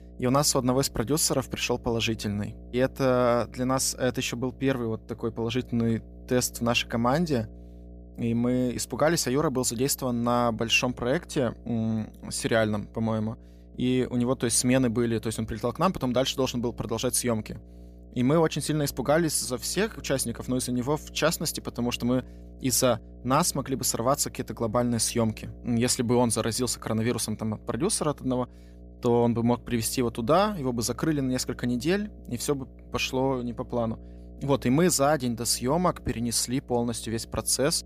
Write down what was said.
И у нас у одного из продюсеров пришел положительный. И это для нас, это еще был первый вот такой положительный тест в нашей команде. И мы испугались, а Юра был задействован на большом проекте сериальном, по-моему. И у него, то есть, смены были. То есть он прилетал к нам, потом дальше должен был продолжать съемки. И мы очень сильно испугались за всех участников, но из-за него в частности, потому что мы из-за нас могли бы сорваться какие-то глобальные съемки. Если бы он заразился коронавирусом там, от продюсера от одного, то он бы мог привести его туда, его бы закрыли на несколько недель, и все бы пошло не по плану. Вот, и мы за день до съемок перенесли полностью весь процесс,